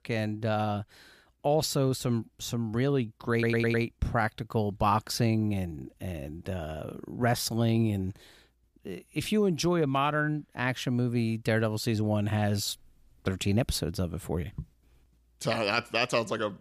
and. Uh, also, some some really great practical boxing and and uh, wrestling, and if you enjoy a modern action movie, Daredevil season one has thirteen episodes of it for you. That that sounds like a